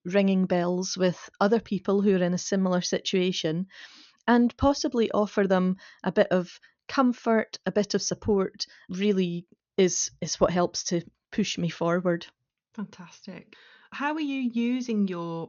ringing bells with other people who are in a similar situation and possibly offer them a bit of comfort a bit of support really is is what helps to push me forward fantastic how are you using your